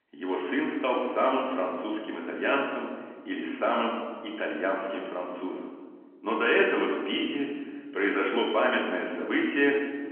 его сын стал самым французским итальянцем или самым итальянским французом. Но до этого в Пизе произошло памятное событие